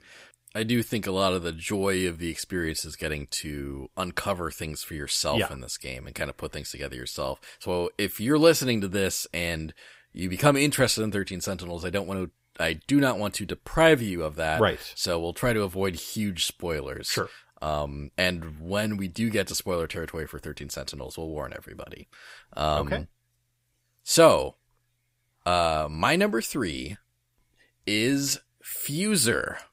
I do think a lot of the joy of the experience is getting to uncover things for yourself yeah. in this game and kind of put things together yourself. So if you're listening to this and you become interested in thirteen sentinels, I don't want to I do not want to deprive you of that right. So we'll try to avoid huge spoilers sure. um and when we do get to spoiler territory for thirteen sentinels, we'll warn everybody um, okay. so. Uh, my number three is Fuser.